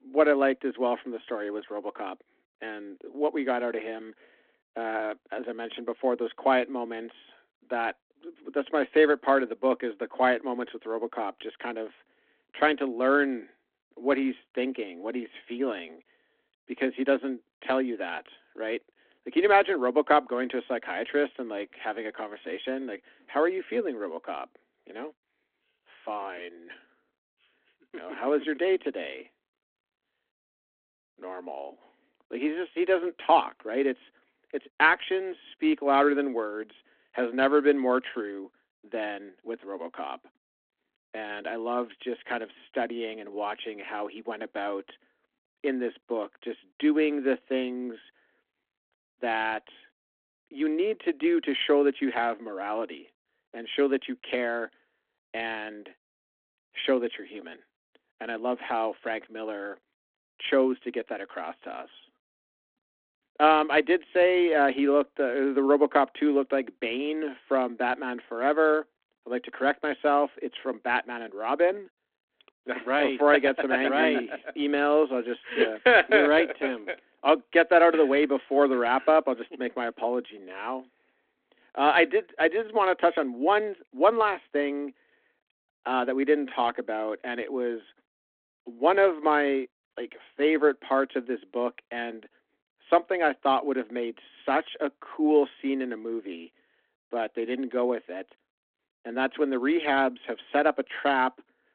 what i liked as well from the story was robocop and what we got out of him uh, as i mentioned before those quiet moments that that's my favorite part of the book is the quiet moments with robocop just kind of trying to learn what he's thinking what he's feeling because he doesn't tell you that right like can you imagine robocop going to a psychiatrist and like having a conversation like how are you feeling robocop you know fine you know, how was your day today normal like he's just he doesn't talk right it's it's actions speak louder than words, has never been more true than with Robocop. And I loved just kind of studying and watching how he went about in this book, just doing the things that you need to do to show that you have morality and show that you care and show that you're human. And I love how Frank Miller chose to get that across to us. Um, I did say uh, he looked uh, the RoboCop two looked like Bane from Batman Forever. I'd like to correct myself. It's from Batman and Robin. So right before I get some angry right. emails, I'll just uh, you're right, Tim. I'll get that out of the way before the wrap up. I'll just make my apology now. Uh, I did. I did want to touch on one one last thing uh, that we didn't talk about, and it was one of my like favorite parts of this book and. Something I thought would have made such a cool scene in a movie, but they didn't go with it. And that's when the rehabs have set up a trap